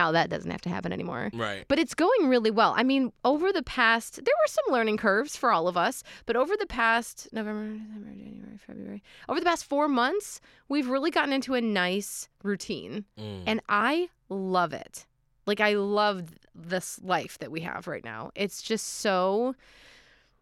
that doesn't have to happen anymore. Right. But it's going really well. I mean, over the past there were some learning curves for all of us, but over the past November, December, January, February, over the past 4 months, we've really gotten into a nice routine. Mm. And I love it. Like I love this life that we have right now. It's just so